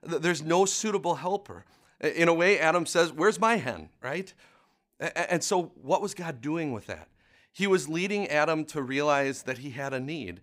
There's no suitable helper. In a way, Adam says, Where's my hen, right? And so, what was God doing with that? He was leading Adam to realize that he had a need